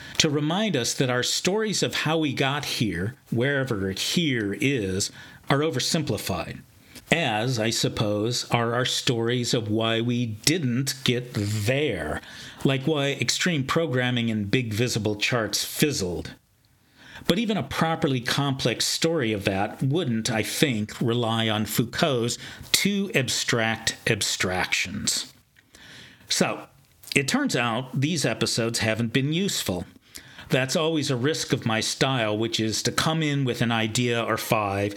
to remind us that our stories of how we got here wherever here is are oversimplified as i suppose are our stories of why we didn't get there like why extreme programming and big visible charts fizzled but even a properly complex story of that wouldn't i think rely on foucault's too abstract abstractions so, it turns out these episodes haven't been useful. That's always a risk of my style, which is to come in with an idea or five,